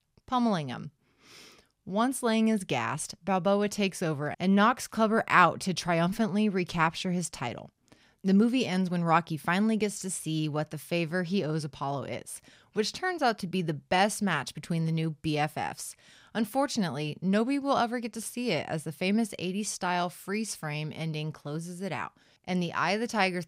pummeling him. Once Lang is gassed, Balboa takes over and knocks Clubber out to triumphantly recapture his title. The movie ends when Rocky finally gets to see what the favor he owes Apollo is, which turns out to be the best match between the new BFFs. Unfortunately, nobody will ever get to see it as the famous 80s style freeze frame ending closes it out, and the Eye of the Tiger